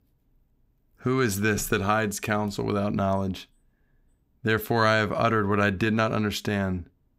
Who is this that hides counsel without knowledge? Therefore, I have uttered what I did not understand,